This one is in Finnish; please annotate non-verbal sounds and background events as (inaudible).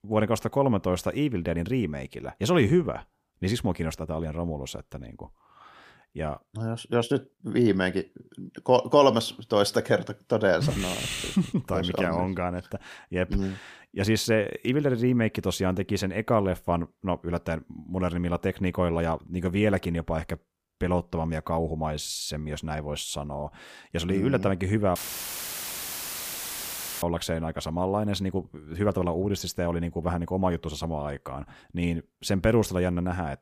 vuoden 2013 Evil Deadin remakeillä, ja se oli hyvä, niin siis mua kiinnostaa Romulus, että, Aline että niin kuin. Ja no jos, jos, nyt viimeinkin, kol- 13 kertaa todella (laughs) tai <että, laughs> mikä on. onkaan. Että, jep. Mm. Ja siis se Evil Dead remake tosiaan teki sen ekan leffan, no yllättäen modernimmilla tekniikoilla ja niin vieläkin jopa ehkä pelottavammin ja kauhumaisemmin, jos näin voisi sanoa. Ja se oli mm-hmm. yllättävänkin hyvä ollakseen aika samanlainen, se niin hyvä tavalla uudisti sitä ja oli niin kuin vähän niin kuin oma juttusa samaan aikaan. Niin sen perusteella jännä nähdä,